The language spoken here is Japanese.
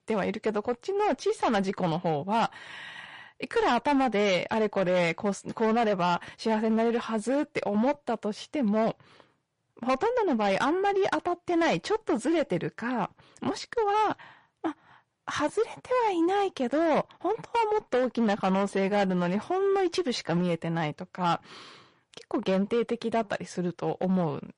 てはいるけどこっちの小さな事故の方はいくら頭であれこれこう,こうなれば幸せになれるはずって思ったとしてもほとんどの場合あんまり当たってないちょっとずれてるかもしくは外れてはいないけど本当はもっと大きな可能性があるのにほんの一部しか見えてないとか結構限定的だったりすると思うん